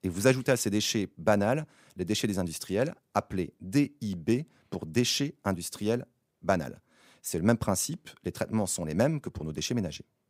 Et vous ajoutez à ces déchets banals les déchets des industriels, appelés DIB pour déchets industriels banals. C'est le même principe, les traitements sont les mêmes que pour nos déchets ménagers.